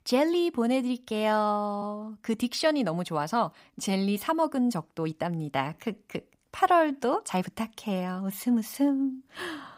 젤리 보내 드릴게요. 그 딕션이 너무 좋아서 젤리 사 먹은 적도 있답니다. 크크. 8월도 잘 부탁해요. 웃음 웃음.